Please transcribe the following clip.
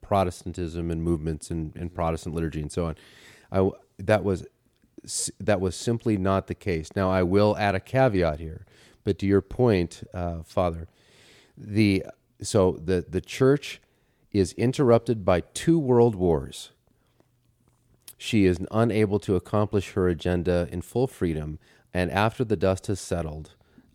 Protestantism and movements and, and Protestant liturgy and so on. I, that was that was simply not the case now I will add a caveat here but to your point uh, father the so the the church is interrupted by two world wars she is unable to accomplish her agenda in full freedom and after the dust has settled